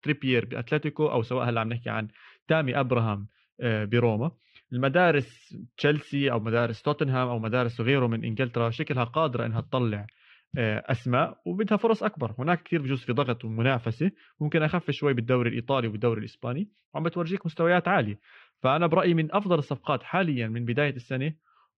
تريبيير باتلتيكو او سواء هلا عم نحكي عن تامي ابراهام بروما المدارس تشلسي أو مدارس توتنهام أو مدارس غيره من إنجلترا شكلها قادرة أنها تطلع أسماء وبدها فرص أكبر هناك كثير بجوز في ضغط ومنافسة ممكن أخف شوي بالدوري الإيطالي والدوري الإسباني وعم بتورجيك مستويات عالية فأنا برأيي من أفضل الصفقات حاليا من بداية السنة